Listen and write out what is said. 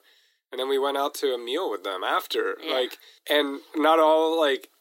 and then we went out to a meal with them after. Yeah. Like, and not all like